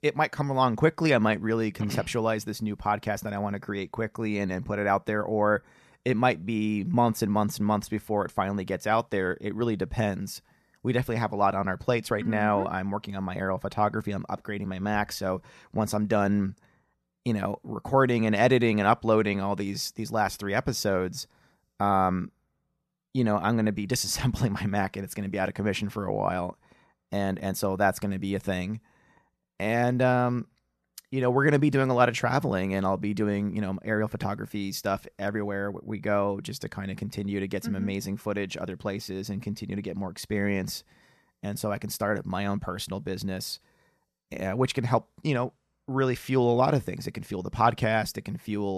it might come along quickly i might really conceptualize okay. this new podcast that i want to create quickly and and put it out there or it might be months and months and months before it finally gets out there it really depends we definitely have a lot on our plates right mm-hmm. now i'm working on my aerial photography i'm upgrading my mac so once i'm done you know recording and editing and uploading all these these last 3 episodes um you know, I'm going to be disassembling my Mac, and it's going to be out of commission for a while, and and so that's going to be a thing. And um, you know, we're going to be doing a lot of traveling, and I'll be doing you know aerial photography stuff everywhere we go, just to kind of continue to get some mm-hmm. amazing footage, other places, and continue to get more experience, and so I can start up my own personal business, uh, which can help you know really fuel a lot of things. It can fuel the podcast, it can fuel